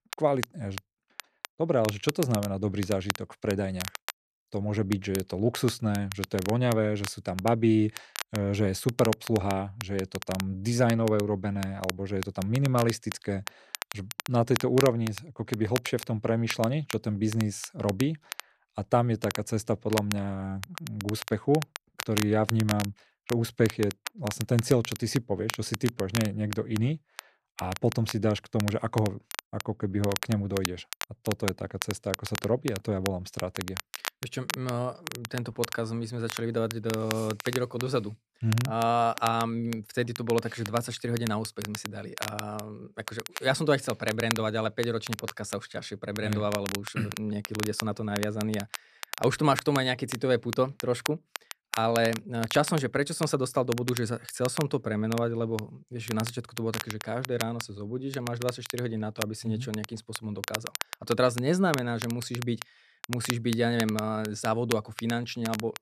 kvalit... Dobre, ale že čo to znamená dobrý zážitok v predajniach? To môže byť, že je to luxusné, že to je voňavé, že sú tam babí, že je super obsluha, že je to tam dizajnové urobené alebo že je to tam minimalistické. Na tejto úrovni ako keby hlbšie v tom premyšľaní, čo ten biznis robí a tam je taká cesta podľa mňa k úspechu ktorý ja vnímam, že úspech je vlastne ten cieľ, čo ty si povieš, čo si ty povieš, nie niekto iný. A potom si dáš k tomu, že ako, ho, ako keby ho k nemu dojdeš. A toto je taká cesta, ako sa to robí, a to ja volám stratégia. Ešte no, tento podcast my sme začali vydávať 5 rokov dozadu. Mm-hmm. A, a vtedy to bolo tak, že 24 hodín na úspech sme si dali. A, akože, ja som to aj chcel prebrendovať, ale 5 ročný podcast sa už ťažšie prebrandováva, mm-hmm. lebo už nejakí ľudia sú na to naviazaní a, a už to máš k tomu aj nejaké citové puto trošku. Ale časom, že prečo som sa dostal do bodu, že chcel som to premenovať, lebo vieš, že na začiatku to bolo také, že každé ráno sa zobudíš a máš 24 hodín na to, aby si niečo nejakým spôsobom dokázal. A to teraz neznamená, že musíš byť, musíš byť ja neviem, závodu ako finančne, alebo